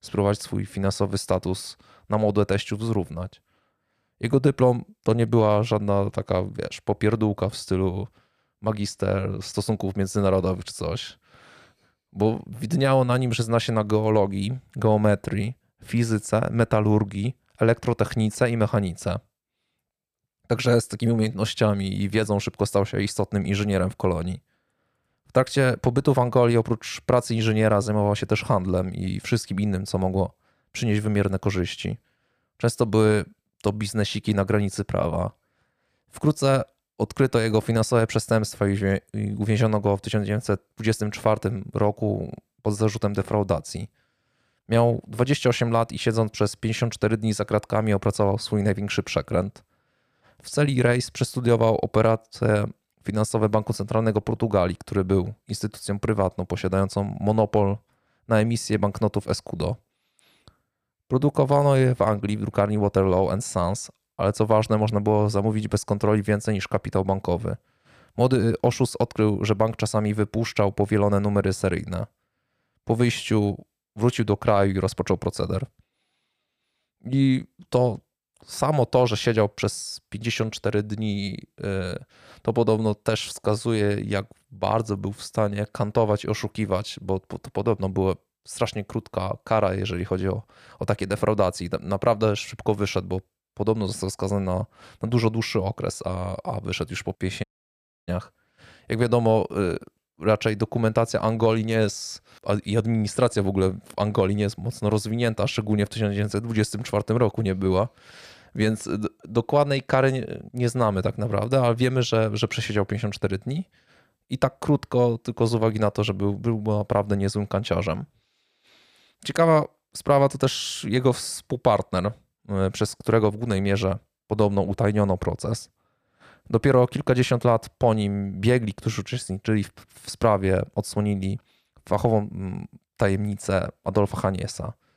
spróbować swój finansowy status na młode teściów zrównać. Jego dyplom to nie była żadna taka, wiesz, popierdółka w stylu magister stosunków międzynarodowych czy coś, bo widniało na nim, że zna się na geologii, geometrii, fizyce, metalurgii, elektrotechnice i mechanice. Także z takimi umiejętnościami i wiedzą szybko stał się istotnym inżynierem w kolonii. W trakcie pobytu w Angolii oprócz pracy inżyniera zajmował się też handlem i wszystkim innym, co mogło przynieść wymierne korzyści. Często były to biznesiki na granicy prawa. Wkrótce odkryto jego finansowe przestępstwa i uwięziono go w 1924 roku pod zarzutem defraudacji. Miał 28 lat i siedząc przez 54 dni za kratkami opracował swój największy przekręt. W celi Rejs przestudiował operacje finansowe Banku Centralnego Portugalii, który był instytucją prywatną posiadającą monopol na emisję banknotów Escudo. Produkowano je w Anglii w drukarni Waterloo and Sans, ale co ważne, można było zamówić bez kontroli więcej niż kapitał bankowy. Młody oszust odkrył, że bank czasami wypuszczał powielone numery seryjne. Po wyjściu wrócił do kraju i rozpoczął proceder. I to Samo to, że siedział przez 54 dni, to podobno też wskazuje, jak bardzo był w stanie kantować i oszukiwać, bo to podobno była strasznie krótka kara, jeżeli chodzi o, o takie defraudacje. Naprawdę szybko wyszedł, bo podobno został skazany na, na dużo dłuższy okres, a, a wyszedł już po 54 dniach. Jak wiadomo, Raczej dokumentacja Angolii nie jest, i administracja w ogóle w Angolii nie jest mocno rozwinięta, szczególnie w 1924 roku nie była. Więc do, dokładnej kary nie, nie znamy tak naprawdę, ale wiemy, że, że przesiedział 54 dni i tak krótko tylko z uwagi na to, że był, był naprawdę niezłym kanciarzem. Ciekawa sprawa to też jego współpartner, przez którego w głównej mierze podobno utajniono proces. Dopiero kilkadziesiąt lat po nim biegli, którzy uczestniczyli w sprawie, odsłonili fachową tajemnicę Adolfa Haniesa.